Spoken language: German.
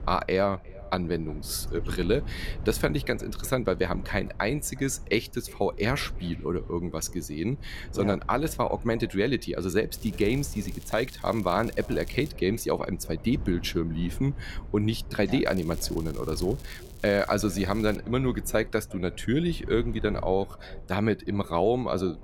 AR. Anwendungsbrille. Das fand ich ganz interessant, weil wir haben kein einziges echtes VR-Spiel oder irgendwas gesehen, sondern ja. alles war augmented reality. Also selbst die Games, die sie gezeigt haben, waren Apple Arcade-Games, die auf einem 2D-Bildschirm liefen und nicht 3D-Animationen ja. oder so. Also, sie haben dann immer nur gezeigt, dass du natürlich irgendwie dann auch damit im Raum, also,